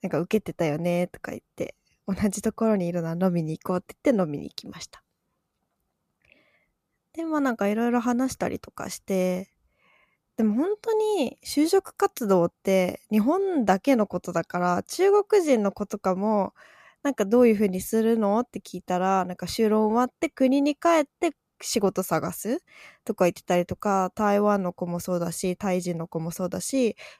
んか受けてたよね」とか言って同じところにいるなら飲みに行こうって言って飲みに行きましたでもなんかいろいろ話したりとかしてでも本当に就職活動って日本だけのことだから中国人の子とかもなんかどういうふうにするのって聞いたらなんか就労終わって国に帰って仕事探すとか言ってたりとか台湾の子もそうだしタイ人の子もそうだし